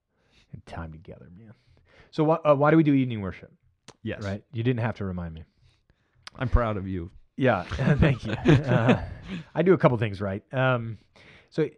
and time together, man. So, uh, why do we do evening worship? Yes. Right? You didn't have to remind me. I'm proud of you. yeah. Thank you. Uh, I do a couple things right. Um, so,